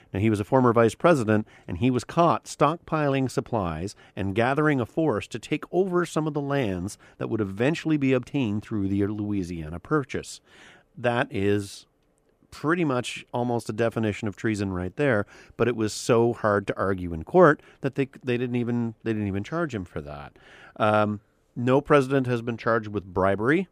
Now he was a former vice president, and he was caught stockpiling supplies and gathering a force to take over some of the lands that would eventually be obtained through the Louisiana Purchase. That is pretty much almost a definition of treason right there. But it was so hard to argue in court that they they didn't even they didn't even charge him for that. Um, no president has been charged with bribery,